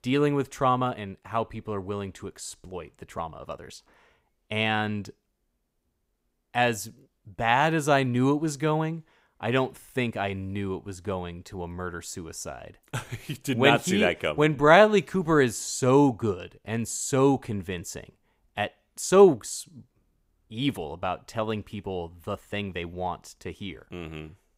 dealing with trauma and how people are willing to exploit the trauma of others. And as bad as I knew it was going, I don't think I knew it was going to a murder suicide. you did when not he, see that coming. When Bradley Cooper is so good and so convincing, at so evil about telling people the thing they want to hear mm-hmm.